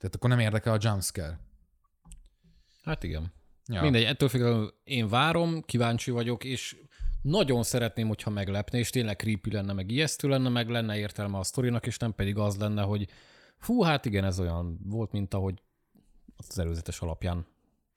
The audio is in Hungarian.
akkor nem érdekel a jumpscare. Hát igen. Ja. Mindegy, ettől függetlenül, én várom, kíváncsi vagyok, és nagyon szeretném, hogyha meglepne, és tényleg creepy lenne, meg ijesztő lenne, meg lenne értelme a sztorinak, és nem pedig az lenne, hogy Fú, hát igen, ez olyan volt, mint ahogy az előzetes alapján.